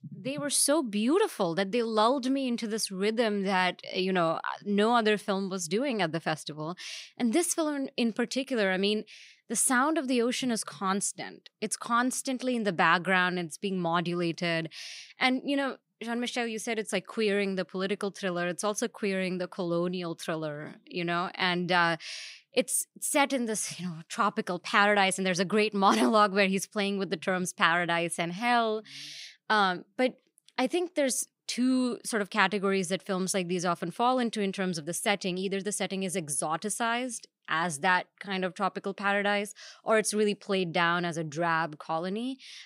they were so beautiful that they lulled me into this rhythm that you know no other film was doing at the festival and this film in particular I mean the sound of the ocean is constant it's constantly in the background it's being modulated and you know Jean-Michel you said it's like queering the political thriller it's also queering the colonial thriller you know and uh it's set in this you know tropical paradise and there's a great monologue where he's playing with the terms paradise and hell um, but I think there's two sort of categories that films like these often fall into in terms of the setting either the setting is exoticized as that kind of tropical paradise or it's really played down as a drab colony.